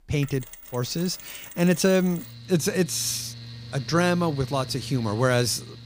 painted horses, and it's a it's it's a drama with lots of humor. Whereas